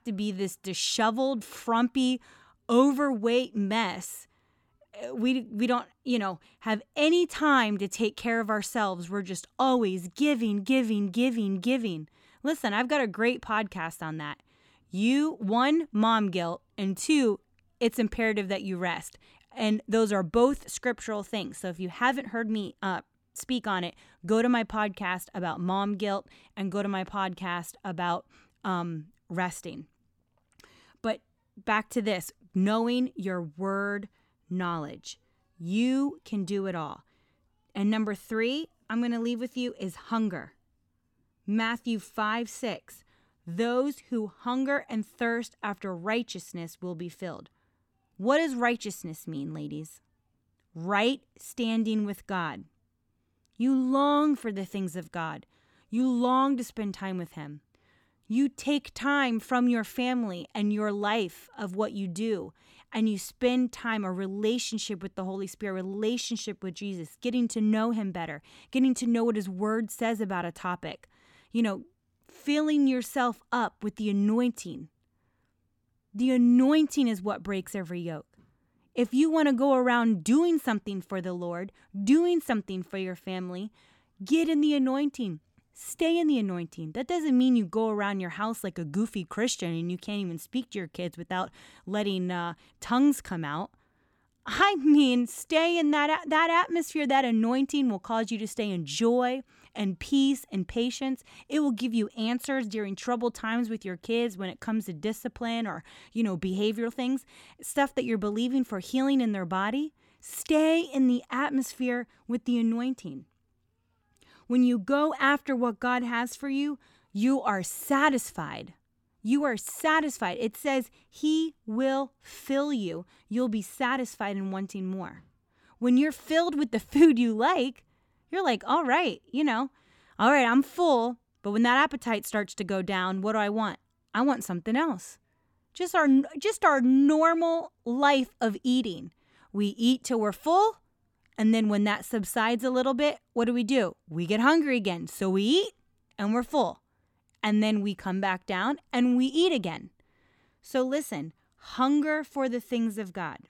to be this disheveled, frumpy, overweight mess. We we don't you know have any time to take care of ourselves. We're just always giving, giving, giving, giving. Listen, I've got a great podcast on that. You, one, mom guilt, and two, it's imperative that you rest. And those are both scriptural things. So if you haven't heard me uh, speak on it, go to my podcast about mom guilt and go to my podcast about um, resting. But back to this knowing your word knowledge, you can do it all. And number three, I'm going to leave with you is hunger matthew five six those who hunger and thirst after righteousness will be filled what does righteousness mean ladies right standing with god. you long for the things of god you long to spend time with him you take time from your family and your life of what you do and you spend time a relationship with the holy spirit relationship with jesus getting to know him better getting to know what his word says about a topic. You know, filling yourself up with the anointing. The anointing is what breaks every yoke. If you want to go around doing something for the Lord, doing something for your family, get in the anointing. Stay in the anointing. That doesn't mean you go around your house like a goofy Christian and you can't even speak to your kids without letting uh, tongues come out i mean stay in that, that atmosphere that anointing will cause you to stay in joy and peace and patience it will give you answers during troubled times with your kids when it comes to discipline or you know behavioral things stuff that you're believing for healing in their body stay in the atmosphere with the anointing when you go after what god has for you you are satisfied you are satisfied. It says he will fill you. You'll be satisfied in wanting more. When you're filled with the food you like, you're like, "All right, you know, all right, I'm full." But when that appetite starts to go down, what do I want? I want something else. Just our just our normal life of eating. We eat till we're full, and then when that subsides a little bit, what do we do? We get hungry again, so we eat, and we're full. And then we come back down and we eat again. So, listen, hunger for the things of God.